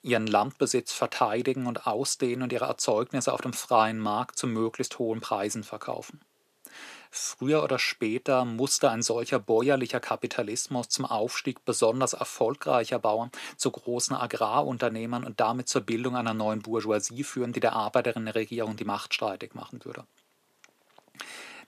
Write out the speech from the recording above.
ihren landbesitz verteidigen und ausdehnen und ihre erzeugnisse auf dem freien markt zu möglichst hohen preisen verkaufen. Früher oder später musste ein solcher bäuerlicher Kapitalismus zum Aufstieg besonders erfolgreicher Bauern zu großen Agrarunternehmern und damit zur Bildung einer neuen Bourgeoisie führen, die der Arbeiterin der Regierung die Macht streitig machen würde.